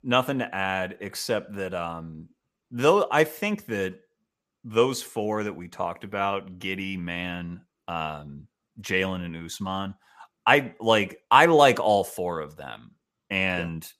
nothing to add except that um though i think that those four that we talked about giddy man um jalen and usman i like i like all four of them and